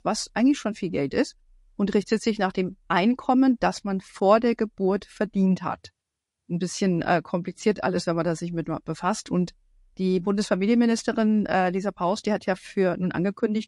was eigentlich schon viel Geld ist. Und richtet sich nach dem Einkommen, das man vor der Geburt verdient hat. Ein bisschen äh, kompliziert alles, wenn man sich mit befasst. Und die Bundesfamilienministerin äh, Lisa Paus, die hat ja für, nun